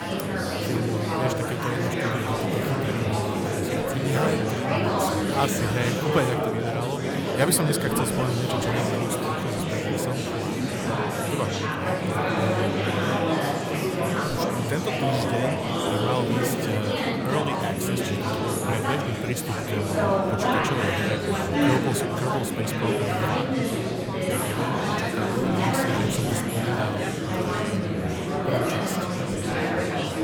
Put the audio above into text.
filmový, vieš, takéto jedno štúdio, kde type chytá ryby na, na mesiaci. Ja yeah, aj Dreamworks, ale asi tak... hej, úplne tak to vyzeralo. Ja by som dneska chcel spomenúť niečo, čo nemá nič spoločné so SpaceXom. Wow. Teda dobrá novinka, hej, ale dobre. Uh, už tento týždeň by mal výsť Early Access, čiže taký predbežný prístup k počítačovej hre Kerbal Space Program 2, ktorá mm-hmm. je veľmi očakávaná a myslím, že už som tu spomínal tu jej prvú časť, alebo